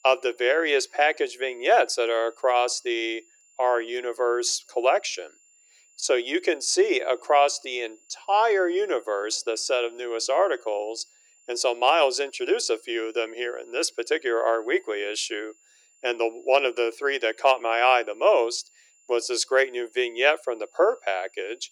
of the various package vignettes that are across the R Universe collection. So you can see across the entire universe the set of newest articles. And so Miles introduced a few of them here in this particular R weekly issue. And the one of the three that caught my eye the most was this great new vignette from the PER package